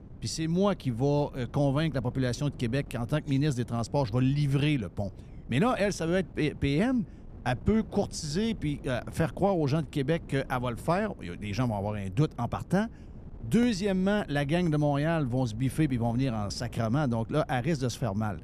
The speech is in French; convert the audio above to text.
puis c'est moi qui vais euh, convaincre la population de Québec qu'en tant que ministre des Transports, je vais livrer le pont. » Mais là, elle, ça veut être PM. Elle peut courtiser puis euh, faire croire aux gens de Québec qu'elle va le faire. Les gens vont avoir un doute en partant. Deuxièmement, la gang de Montréal vont se biffer puis vont venir en sacrement. Donc là, elle risque de se faire mal.